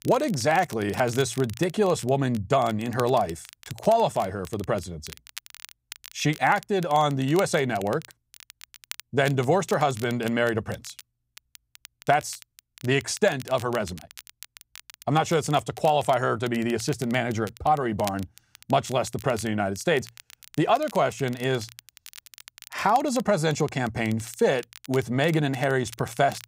what exactly has this ridiculous woman done in her life to qualify her for the presidency? she acted on the usa network, then divorced her husband and married a prince. that's the extent of her resume. i'm not sure that's enough to qualify her to be the assistant manager at pottery barn, much less the president of the united states. The other question is How does a presidential campaign fit with Meghan and Harry's professed